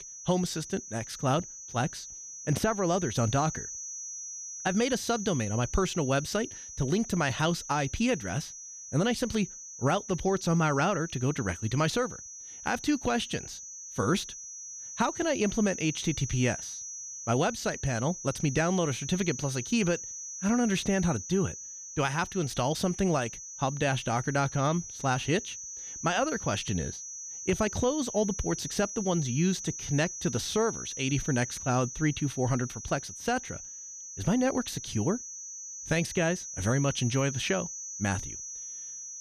Home Assistant, Nextcloud, Plex, and several others on Docker. I've made a subdomain on my personal website to link to my house IP address, and then I simply route the ports on my router to go directly to my server. I have two questions. First, how can I implement HTTPS? My website panel lets me download a certificate plus a key, but I don't understand how to do it. Do I have to install something like hub-docker.com/hitch? slash My other question is, if I close all the ports except the ones used to connect to the servers, 80 for Nextcloud, 32400 for Plex, etc., is my network secure? Thanks guys. I very much enjoy the show. Matthew.